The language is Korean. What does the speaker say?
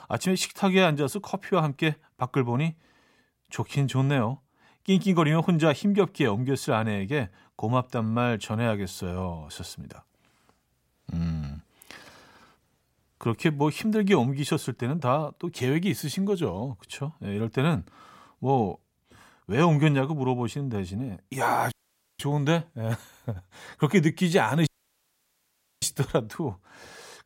아침에 식탁에 앉아서 커피와 함께 밖을 보니 좋긴 좋네요. 낑낑거리며 혼자 힘겹게 옮겼을 아내에게 고맙단 말 전해야겠어요. 썼습니다. 음, 그렇게 뭐 힘들게 옮기셨을 때는 다또 계획이 있으신 거죠, 그렇죠? 예, 이럴 때는 뭐왜 옮겼냐고 물어보시는 대신에 야 좋은데 예, 그렇게 느끼지 않으시더라도